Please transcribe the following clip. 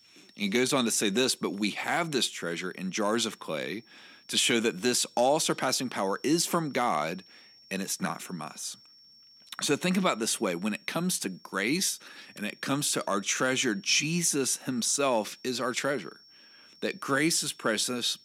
And he goes on to say this, "But we have this treasure in jars of clay to show that this all-surpassing power is from God, and it's not from us." So, think about it this way. When it comes to grace and it comes to our treasure, Jesus Himself is our treasure. That grace is precious